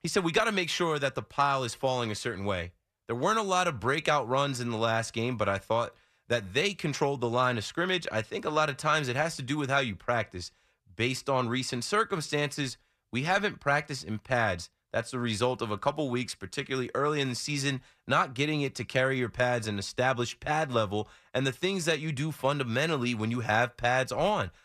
He said, We got to make sure that the pile is falling a certain way. There weren't a lot of breakout runs in the last game, but I thought that they controlled the line of scrimmage. I think a lot of times it has to do with how you practice based on recent circumstances. We haven't practiced in pads. That's the result of a couple weeks, particularly early in the season, not getting it to carry your pads and establish pad level and the things that you do fundamentally when you have pads on.